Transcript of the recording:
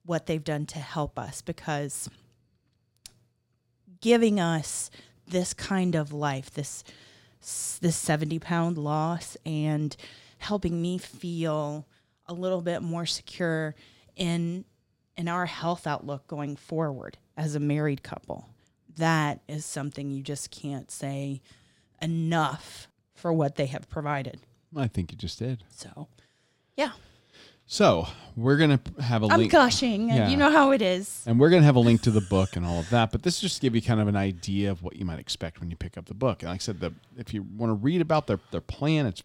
what they've done to help us because giving us this kind of life this this 70 pound loss and helping me feel a little bit more secure in in our health outlook going forward as a married couple that is something you just can't say enough for what they have provided. I think you just did. So, yeah. So, we're going to have a I'm link. I'm gushing. Yeah. You know how it is. And we're going to have a link to the book and all of that. But this is just to give you kind of an idea of what you might expect when you pick up the book. And like I said, the, if you want to read about their, their plan, it's